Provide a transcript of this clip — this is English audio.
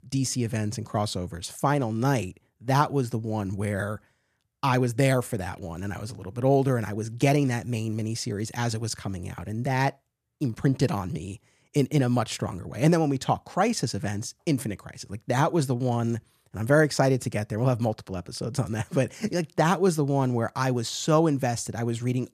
DC events and crossovers Final Night that was the one where I was there for that one and I was a little bit older and I was getting that main miniseries as it was coming out and that imprinted on me in in a much stronger way and then when we talk crisis events Infinite Crisis like that was the one and i'm very excited to get there we'll have multiple episodes on that but like that was the one where i was so invested i was reading